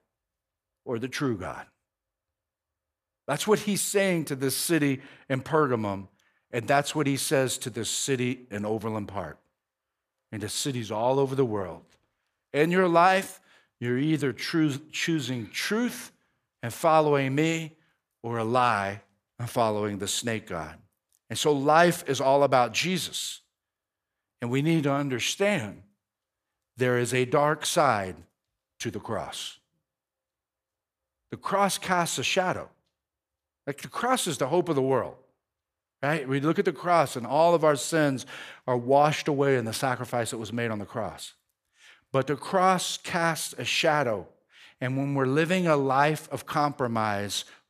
or the true God. That's what he's saying to this city in Pergamum, and that's what he says to this city in Overland Park and to cities all over the world. In your life, you're either tru- choosing truth and following me or a lie and following the snake God. And so life is all about Jesus. And we need to understand there is a dark side. To the cross. The cross casts a shadow. Like the cross is the hope of the world, right? We look at the cross and all of our sins are washed away in the sacrifice that was made on the cross. But the cross casts a shadow. And when we're living a life of compromise,